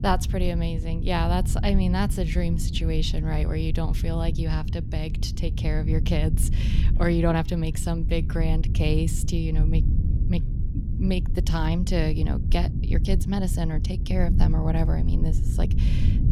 That's pretty amazing. Yeah. That's, I mean, that's a dream situation, right? Where you don't feel like you have to beg to take care of your kids or you don't have to make some big grand case to, you know, make, make, make the time to, you know, get your kids' medicine or take care of them or whatever. I mean, this is like,